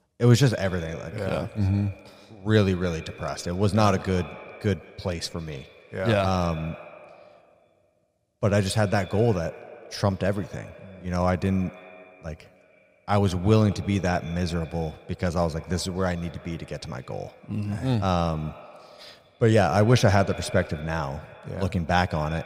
it was just everything like yeah. mm-hmm. really really depressed it was not a good good place for me yeah, yeah. um but i just had that goal that trumped everything mm-hmm. you know i didn't like i was willing to be that miserable because i was like this is where i need to be to get to my goal mm-hmm. Mm-hmm. Um, but yeah i wish i had the perspective now yeah. looking back on it